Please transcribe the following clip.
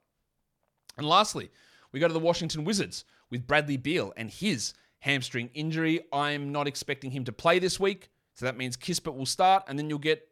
And lastly, we go to the Washington Wizards with Bradley Beal and his hamstring injury. I'm not expecting him to play this week. So that means Kispert will start and then you'll get